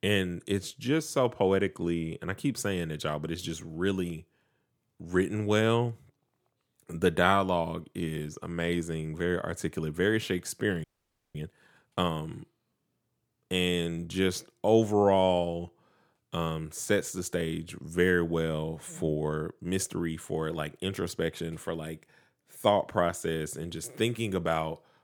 And it's just so poetically, and I keep saying it, y'all, but it's just really written well. The dialogue is amazing, very articulate, very Shakespearean. Um, and just overall um sets the stage very well for mystery, for like introspection, for like Thought process and just thinking about